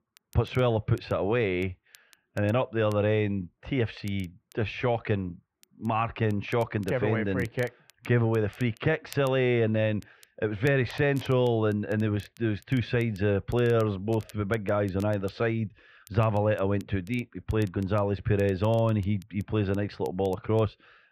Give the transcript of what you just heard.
Pasuela puts it away, and then up the other end, TFC just shocking marking, shocking gave defending, away a free gave kick. away the free kick, silly, and then it was very central, and, and there was there was two sides of players, both the big guys on either side. Zavaleta went too deep. He played Gonzalez Perez on. He he plays a nice little ball across.